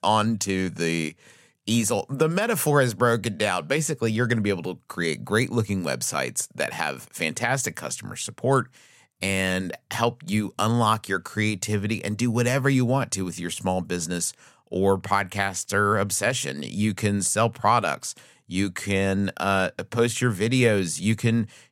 onto the easel. The metaphor is broken down. Basically, you're going to be able to create great looking websites that have fantastic customer support and help you unlock your creativity and do whatever you want to with your small business or podcaster obsession. You can sell products. You can uh, post your videos. You can